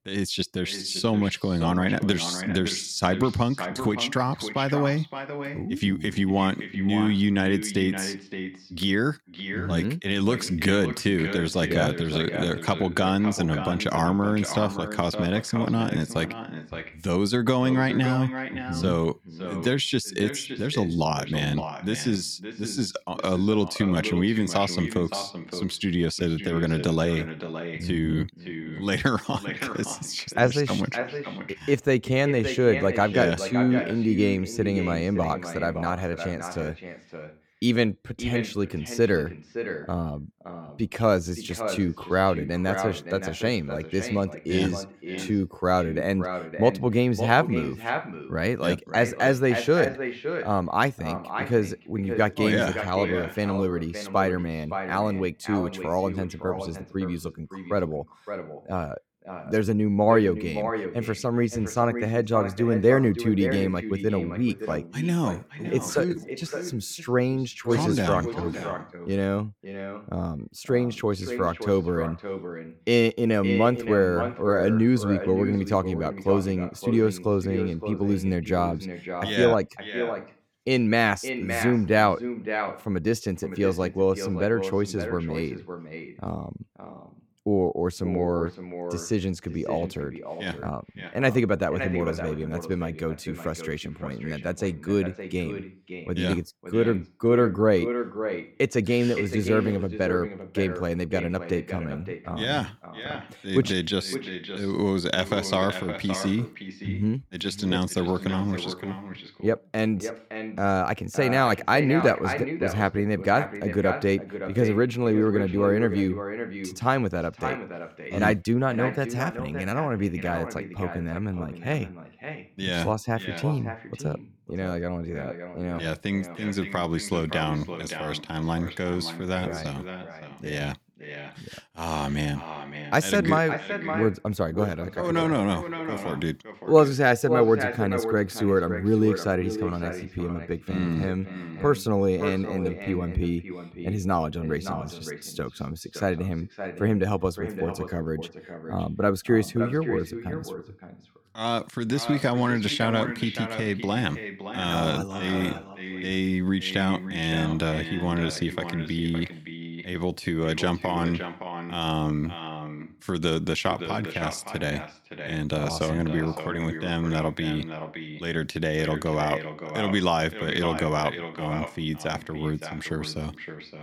It's just there's so much going on right now. There's there's cyberpunk Twitch drops, by the way. Ooh. If you if you want new United States gear, mm-hmm. like and it looks good too. There's like yeah. a there's a, there are a couple guns and a bunch of armor and stuff like cosmetics and whatnot. And it's like those are going right now. Mm-hmm. So there's just it's there's a lot, man. This is this is a little too much. And we even saw some folks, some studios, say that they were going to delay to. Mm-hmm. Later on, because it's just as they so sh- much if they can, they should. Like I've got yeah. two indie games sitting in my inbox that I've not had a chance to even potentially consider, um because it's just too crowded, and that's a that's a shame. Like this month yeah. is too crowded, and multiple games have moved right, like yeah. as as they should, um, I think, because when you've got games oh, yeah. the caliber of Phantom Liberty, Spider Man, Alan Wake Two, which for all intents and purposes, the previews look incredible uh there's a new mario game and for some reason sonic the hedgehog is doing their new 2d game like within a week like i know it's Who... a, just some strange choices for october you know um strange choices for october and in, in a month where or a news week where we're going to be talking about closing studios closing and people losing their jobs i yeah. feel like in mass zoomed out from a distance it feels like well if some better choices were made um or, or some more decisions could be altered. Yeah, um, and I think about that with Immortals of Avium. That's been my go-to frustration And that thats a good game. Whether yeah. you think it's good or good or great, it's a game that was deserving of a better gameplay. And they've got an update coming. Um, yeah. So they, they just—it was FSR for PC. Mm-hmm. They just announced yeah. they're working on, which is cool. Yep, and uh, I can say now, like I knew that was was happening. They've got a good update because originally we were going to do our interview. To time with that update, and yeah. I do not know if that's happening, and I don't want to be the guy that's like poking them and like, "Hey, yeah, just lost half your team. What's up?" You know, like I don't want to do that. You know, yeah things things have probably slowed down as far as timeline goes for that. Right. So, yeah. Ah yeah. Oh, man, I, I said good- my words. I'm sorry. Go ahead. I I oh no no no, go for it, dude. Well, as I say, I said my words of kindness. Greg Seward. I'm really excited. He's coming on XCP. I'm a big fan mm. of him personally, and and of P1P. And his knowledge on racing is just stoked, so I'm just excited to him for him to help us with Forza coverage. Um, but I was curious who your words of kindness were. Uh, for this week, I wanted to shout out PTK Blam. Uh, oh, I love they, Blam. They reached out, and uh, he wanted to see if I could be able to uh, jump on um, for the the shop podcast today. And uh, awesome. so I'm going to be recording with them. That'll be later today. It'll go out. It'll be live, but it'll go out on feeds afterwards. I'm sure. So.